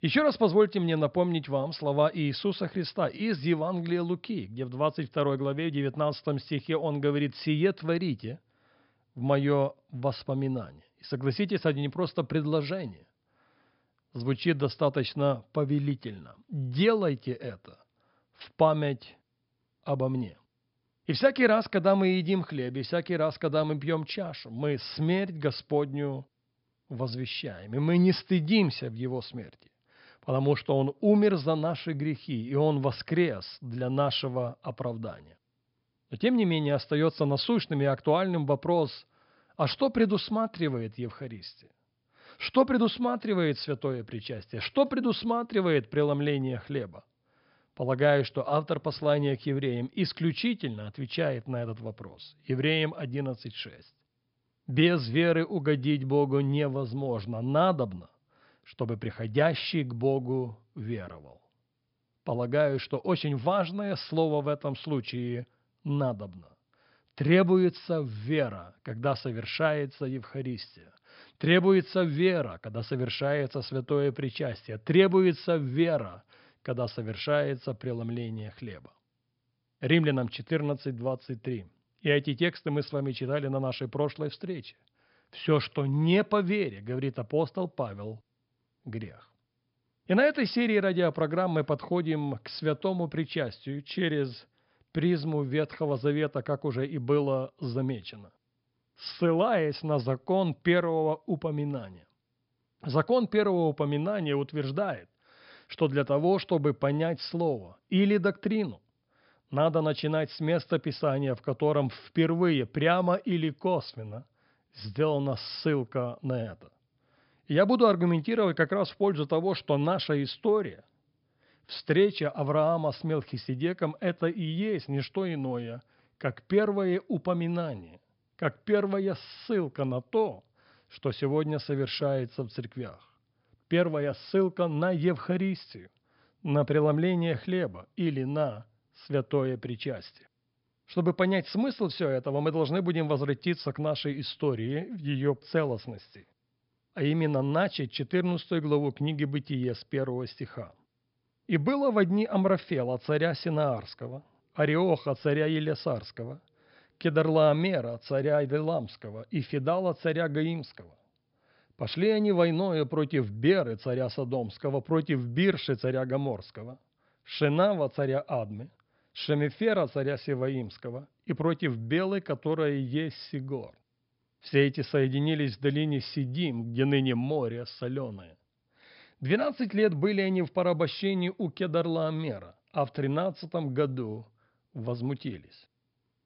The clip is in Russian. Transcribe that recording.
Еще раз позвольте мне напомнить вам слова Иисуса Христа из Евангелия Луки, где в 22 главе, в 19 стихе он говорит «Сие творите в мое воспоминание». И согласитесь, это не просто предложение. Звучит достаточно повелительно. Делайте это в память обо мне. И всякий раз, когда мы едим хлеб, и всякий раз, когда мы пьем чашу, мы смерть Господню возвещаем, и мы не стыдимся в Его смерти. Потому что Он умер за наши грехи, и Он воскрес для нашего оправдания. Но тем не менее остается насущным и актуальным вопрос, а что предусматривает Евхаристия? Что предусматривает святое причастие? Что предусматривает преломление хлеба? Полагаю, что автор послания к евреям исключительно отвечает на этот вопрос. Евреям 11.6. Без веры угодить Богу невозможно, надобно чтобы приходящий к Богу веровал. Полагаю, что очень важное слово в этом случае надобно. Требуется вера, когда совершается Евхаристия. Требуется вера, когда совершается святое причастие. Требуется вера, когда совершается преломление хлеба. Римлянам 14.23. И эти тексты мы с вами читали на нашей прошлой встрече. Все, что не по вере, говорит апостол Павел, грех. И на этой серии радиопрограмм мы подходим к святому причастию через призму Ветхого Завета, как уже и было замечено, ссылаясь на закон первого упоминания. Закон первого упоминания утверждает, что для того, чтобы понять слово или доктрину, надо начинать с места Писания, в котором впервые, прямо или косвенно, сделана ссылка на это. Я буду аргументировать как раз в пользу того, что наша история, встреча Авраама с Мелхиседеком, это и есть не что иное, как первое упоминание, как первая ссылка на то, что сегодня совершается в церквях. Первая ссылка на Евхаристию, на преломление хлеба или на святое причастие. Чтобы понять смысл всего этого, мы должны будем возвратиться к нашей истории в ее целостности а именно начать 14 главу книги Бытие С 1 стиха. И было во дни Амрафела, царя Синаарского, Ореоха царя Елесарского, Кедарлаамера, царя идыламского и Федала-Царя Гаимского. Пошли они войною против Беры, царя Содомского, против Бирши царя Гоморского, Шенава царя Адмы, Шемифера царя Севаимского и против Белы, которая есть Сигор. Все эти соединились в долине Сидим, где ныне море соленое. Двенадцать лет были они в порабощении у Кедарламера, а в тринадцатом году возмутились.